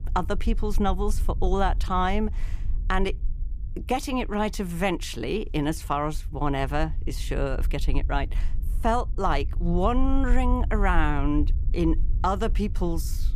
other people's novels for all that time and it Getting it right eventually, in as far as one ever is sure of getting it right, felt like wandering around in other people's